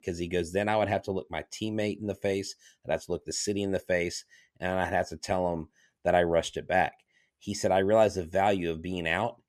he goes, then I would have to look my teammate in the face. I'd have to look the city in the face. And I'd have to tell him that I rushed it back. He said, I realize the value of being out